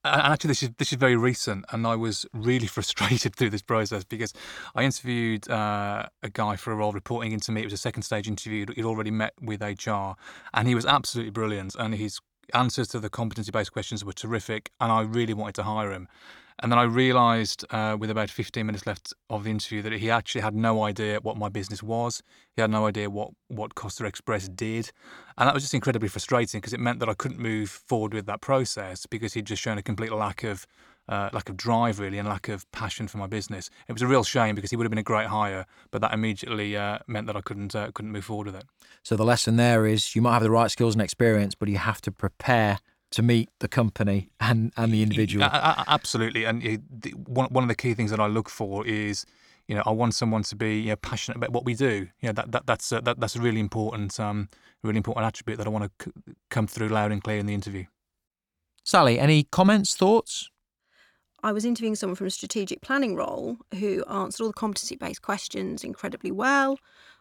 and actually this is this is very recent and i was really frustrated through this process because i interviewed uh, a guy for a role reporting into me it was a second stage interview he'd already met with hr and he was absolutely brilliant and his answers to the competency based questions were terrific and i really wanted to hire him and then I realized, uh, with about fifteen minutes left of the interview, that he actually had no idea what my business was. He had no idea what, what Costa Express did. And that was just incredibly frustrating because it meant that I couldn't move forward with that process because he'd just shown a complete lack of uh, lack of drive really and lack of passion for my business. It was a real shame because he would have been a great hire, but that immediately uh, meant that I couldn't uh, couldn't move forward with it. So the lesson there is you might have the right skills and experience, but you have to prepare. To meet the company and, and the individual I, I, absolutely, and it, the, one, one of the key things that I look for is you know I want someone to be you know, passionate about what we do. You know, that, that, that's, uh, that that's a really important um, really important attribute that I want to c- come through loud and clear in the interview. Sally, any comments, thoughts? I was interviewing someone from a strategic planning role who answered all the competency-based questions incredibly well.